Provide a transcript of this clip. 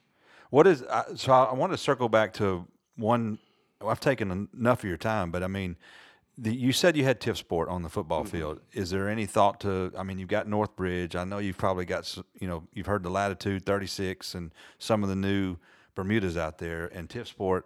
What is – so I, I want to circle back to one – I've taken enough of your time, but, I mean, the, you said you had TIFF Sport on the football mm-hmm. field. Is there any thought to – I mean, you've got Northbridge. I know you've probably got – you know, you've heard the Latitude 36 and some of the new Bermudas out there. And TIFF Sport,